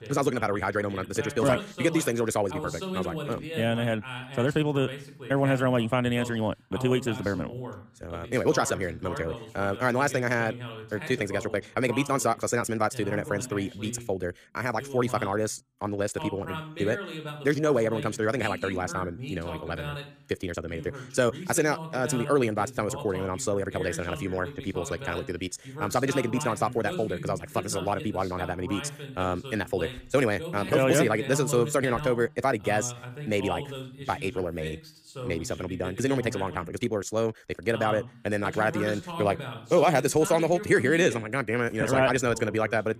Because I was looking up how to rehydrate them when I, the citrus pills. Right. Like, if you get these things, it'll just always be perfect. And I was like, oh. Yeah. And they had. So there's people that. Everyone has their own way. You can find any answer you want. But two weeks is the bare minimum. So uh, anyway, we'll try some here in, momentarily. Um, all right. And the last thing I had, or two things, I guess, real quick. I'm making beats nonstop because I sent out some invites to the Internet Friends 3 beats folder. I have like 40 fucking artists on the list that people want to do it. There's no way everyone comes through. I think I had like 30 last time and, you know, only 11 or 15 or something made it through. So I sent out. Uh, some of the early invites. at the time of this recording, and then I'm slowly every couple of days sending out a few more to people so they can kind of look through the beats. Um, so I've been just making beats nonstop for that folder because I was like, "Fuck, this is a lot of people. I do not have that many beats, um, in that folder." So anyway, um, ho- we'll yeah. see. Like this is so starting here in October. If I had to guess, maybe like by April or May, maybe something will be done because it normally takes a long time for because people are slow. They forget about it. And then, like right at the end, they're like, "Oh, I had this whole song the whole t- here. Here it is." And I'm like, "God damn it!" You know, so it's right. like I just know it's going to be like that, but it,